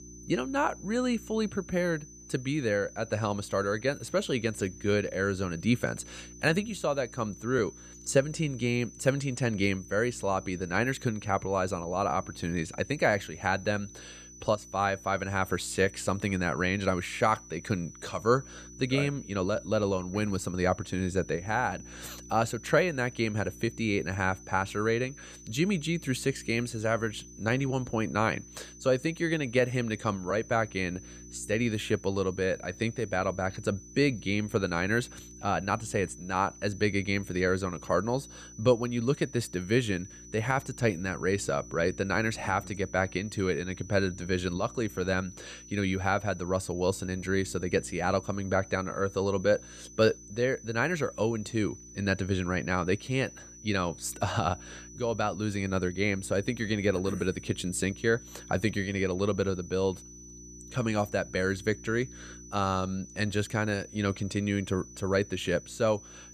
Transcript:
you know, not really fully prepared to be there at the helm of starter again especially against a good Arizona defense and i think you saw that come through 17 game 17-10 game very sloppy the niners couldn't capitalize on a lot of opportunities i think i actually had them Plus five, five and a half, or six, something in that range. And I was shocked they couldn't cover the game, right. you know, let, let alone win with some of the opportunities that they had. Uh, so Trey in that game had a 58 and a half passer rating. Jimmy G through six games has averaged 91.9. So I think you're going to get him to come right back in, steady the ship a little bit. I think they battle back. It's a big game for the Niners. Uh, not to say it's not as big a game for the Arizona Cardinals, but when you look at this division, they have to tighten that race up, right? The Niners have mm-hmm. to get back into it in a competitive. Division. Luckily for them, you know you have had the Russell Wilson injury, so they get Seattle coming back down to earth a little bit. But there, the Niners are zero and two in that division right now. They can't, you know, uh, go about losing another game. So I think you're going to get a little bit of the kitchen sink here. I think you're going to get a little bit of the build. Coming off that Bears victory um, and just kind of, you know, continuing to, to right the ship. So,